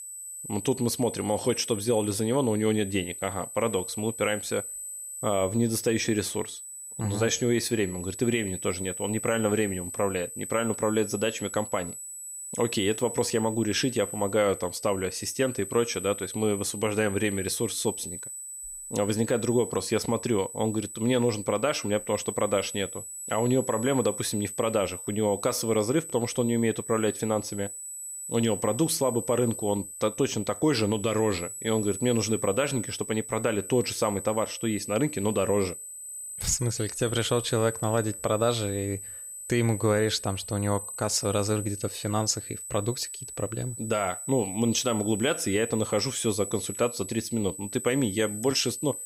Ну тут мы смотрим, он хочет, чтобы сделали за него, но у него нет денег. Ага, парадокс. Мы упираемся в недостающий ресурс. Он, mm-hmm. значит, у него есть время. Он говорит, и времени тоже нет. Он неправильно временем управляет. Неправильно управляет задачами компании. Окей, этот вопрос я могу решить. Я помогаю, там ставлю ассистента и прочее. да. То есть мы высвобождаем время, ресурс собственника. А возникает другой вопрос. Я смотрю, он говорит, мне нужен продаж, у меня потому что продаж нету. А у него проблема, допустим, не в продажах. У него кассовый разрыв потому, что он не умеет управлять финансами. У него продукт слабый по рынку, он т- точно такой же, но дороже. И он говорит: мне нужны продажники, чтобы они продали тот же самый товар, что есть на рынке, но дороже. В смысле, к тебе пришел человек наладить продажи, и ты ему говоришь, там, что у него кассовый разрыв где-то в финансах и в продукте какие-то проблемы. Да, ну мы начинаем углубляться, и я это нахожу все за консультацию за 30 минут. Ну ты пойми, я больше. Просто ну,